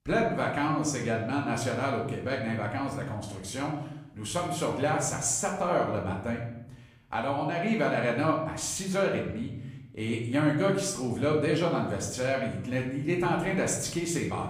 Pleine vacances également nationales au Québec, dans les vacances de la construction. Nous sommes sur glace à 7h le matin. Alors, on arrive à l'Arena à 6h30 et il et y a un gars qui se trouve là, déjà dans le vestiaire. Il est, il est en train d'astiquer ses